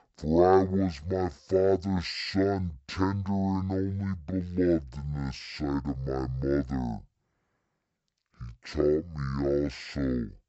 for i was my father's son tender and only beloved in the sight of my mother he taught me also